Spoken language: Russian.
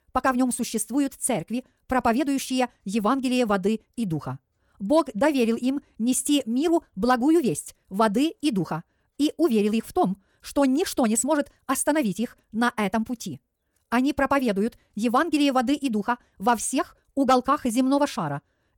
пока в нем существуют церкви, проповедующие Евангелие воды и духа. Бог доверил им нести миру благую весть воды и духа и уверил их в том, что ничто не сможет остановить их на этом пути. Они проповедуют Евангелие воды и духа во всех уголках земного шара,